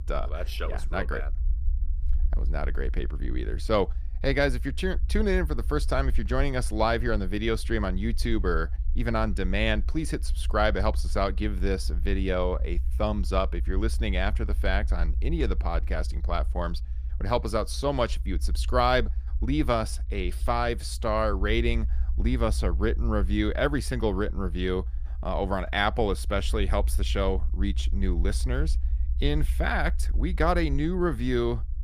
uh, that show was not great. That was not a great pay per view either. So, hey guys, if you're tuning in for the first time, if you're joining us live here on the video stream on YouTube or even on demand, please hit subscribe. It helps us out. Give this video a thumbs up. If you're listening after the fact on any of the podcasting platforms, it would help us out so much if you would subscribe, leave us a five star rating. Leave us a written review. Every single written review uh, over on Apple, especially, helps the show reach new listeners. In fact, we got a new review